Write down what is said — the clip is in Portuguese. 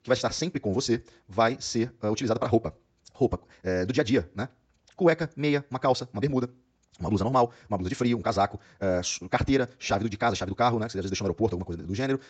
que vai estar sempre com você vai ser uh, utilizada para roupa. Roupa uh, do dia a dia: né? cueca, meia, uma calça, uma bermuda. Uma blusa normal, uma blusa de frio, um casaco, uh, carteira, chave de casa, chave do carro, né, que você às vezes deixou no aeroporto, alguma coisa do gênero,